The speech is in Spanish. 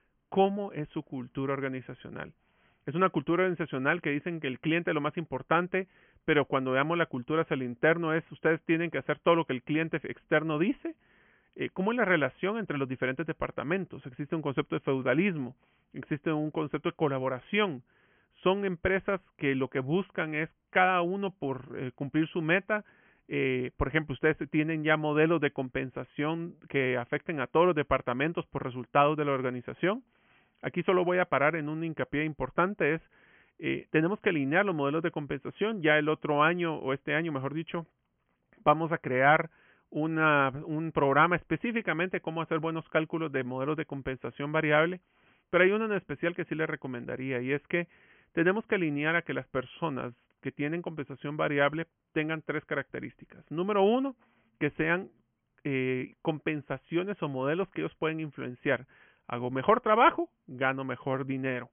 ¿cómo es su cultura organizacional? Es una cultura organizacional que dicen que el cliente es lo más importante, pero cuando veamos la cultura hacia el interno es, ustedes tienen que hacer todo lo que el cliente externo dice. Eh, ¿Cómo es la relación entre los diferentes departamentos? Existe un concepto de feudalismo, existe un concepto de colaboración. Son empresas que lo que buscan es cada uno por eh, cumplir su meta. Eh, por ejemplo, ustedes tienen ya modelos de compensación que afecten a todos los departamentos por resultados de la organización. Aquí solo voy a parar en una hincapié importante, es, eh, tenemos que alinear los modelos de compensación. Ya el otro año o este año, mejor dicho, vamos a crear una, un programa específicamente cómo hacer buenos cálculos de modelos de compensación variable. Pero hay uno en especial que sí le recomendaría y es que tenemos que alinear a que las personas que tienen compensación variable tengan tres características. Número uno, que sean... Eh, compensaciones o modelos que ellos pueden influenciar. Hago mejor trabajo, gano mejor dinero.